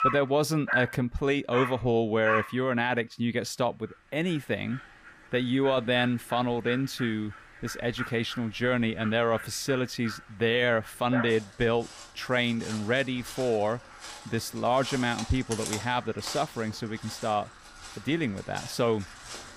but there wasn't a complete overhaul where if you're an addict and you get stopped with anything that you are then funneled into this educational journey, and there are facilities there, funded, built, trained, and ready for this large amount of people that we have that are suffering, so we can start dealing with that. So,